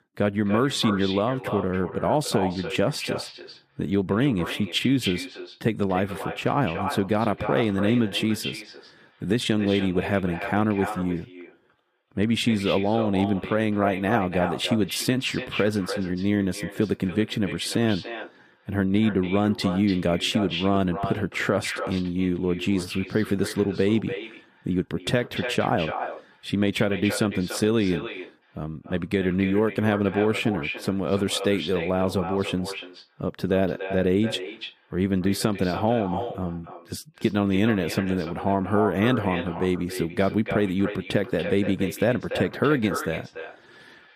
God, your mercy and your love toward her, but also your justice that you'll bring if she chooses take the life of her child and so God I pray in the name of Jesus that this young lady would have an encounter with you. maybe she's alone even praying right now God that she would sense your presence and your nearness and feel the conviction of her sin and her need to run to you and God she would run and put her trust in you Lord Jesus we pray for this little baby that you would protect her child she may try to do something silly and um, maybe go to New York and have an abortion or some other state that allows abortions up to that that age. Or even do something at home, um, just getting on the internet, something that would harm her and harm her baby. So, God, we pray that you would protect that baby against that and protect her against that.